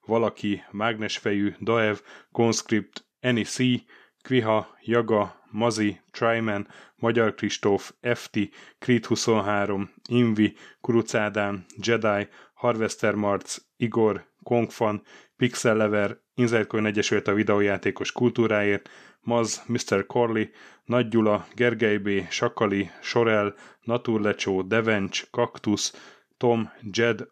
Valaki, Mágnesfejű, Daev, Conscript, Annie Kviha, Jaga, Mazi, Tryman, Magyar Kristóf, FT, Krit 23, Invi, Kurucádám, Jedi, Harvester Marc, Igor, Kongfan, Pixel Lever, Inzertkony a videojátékos kultúráért, Maz, Mr. Corley, Nagyula, Gergely B., Sakali, Sorel, Naturlecsó, Devencs, Kaktusz, Tom, Jed,